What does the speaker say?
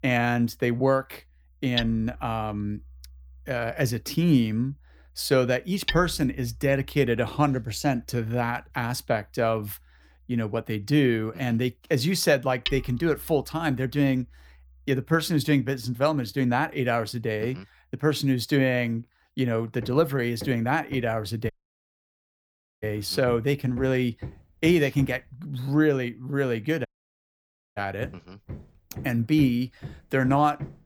and they work in um, uh, as a team so that each person is dedicated 100% to that aspect of you know what they do and they as you said like they can do it full time they're doing you know the person who's doing business development is doing that 8 hours a day mm-hmm. the person who's doing you know the delivery is doing that 8 hours a day mm-hmm. so they can really A, they can get really really good at it mm-hmm. and b they're not